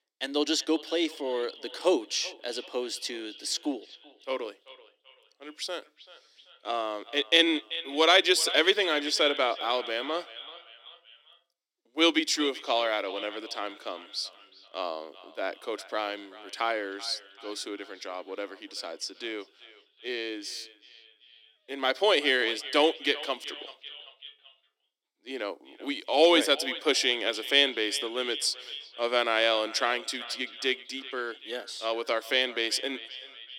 and they'll just go play for the coach as opposed to the school. Totally. 100% um, and, and what i just everything i just said about alabama will be true of colorado whenever the time comes uh, that coach prime retires goes to a different job whatever he decides to do is and my point here is don't get comfortable you know we always right. have to be pushing as a fan base the limits of nil and trying to dig, dig deeper yes uh, with our fan base and